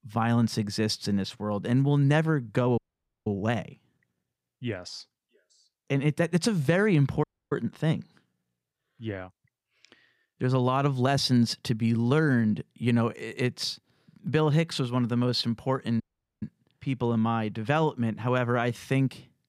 violence exists in this world and will never go away. Yes. yes. And it that it's a very important thing. Yeah. There's a lot of lessons to be learned, you know, it's Bill Hicks was one of the most important people in my development. However, I think